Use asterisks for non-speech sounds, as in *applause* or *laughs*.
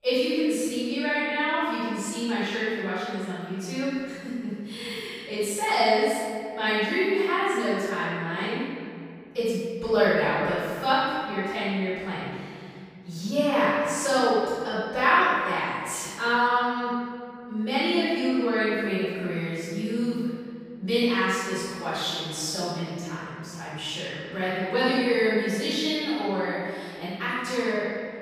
If you can see me right now, if you can see my shirt if you're watching this on YouTube, *laughs* it says my dream has no timeline. It's blurred out, but fuck your 10-year plan. Yeah, so about that. Um many of you who are in creative careers, you've Men ask this question so many times, I'm sure. Whether whether you're a musician or an actor,